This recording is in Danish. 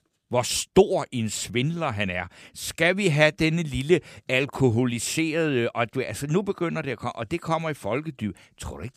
Hvor stor en svindler han er. Skal vi have denne lille alkoholiserede... Altså nu begynder det at komme, og det kommer i folkedyv. Tror du